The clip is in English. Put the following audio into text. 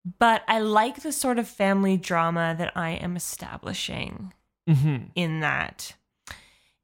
But I like the sort of family drama that I am establishing mm-hmm. in that.